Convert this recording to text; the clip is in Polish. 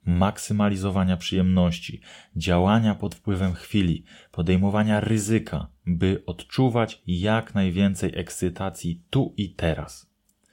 maksymalizowania przyjemności, działania pod wpływem chwili, podejmowania ryzyka, by odczuwać jak najwięcej ekscytacji tu i teraz.